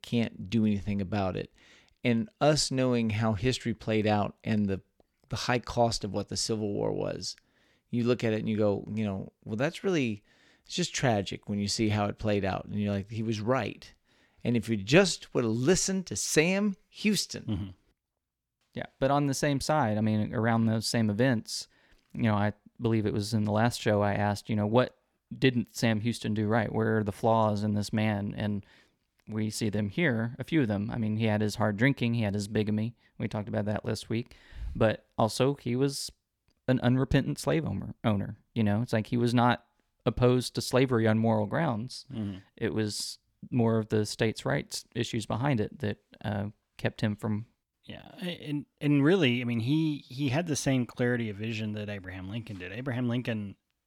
can't do anything about it. and us knowing how history played out and the, the high cost of what the civil war was, you look at it and you go, you know, well, that's really, it's just tragic when you see how it played out. and you're like, he was right. and if you just would have listened to sam houston. Mm-hmm. yeah, but on the same side, i mean, around those same events, you know i believe it was in the last show i asked you know what didn't sam houston do right where are the flaws in this man and we see them here a few of them i mean he had his hard drinking he had his bigamy we talked about that last week but also he was an unrepentant slave owner you know it's like he was not opposed to slavery on moral grounds mm-hmm. it was more of the states' rights issues behind it that uh, kept him from yeah, and and really, I mean, he, he had the same clarity of vision that Abraham Lincoln did. Abraham Lincoln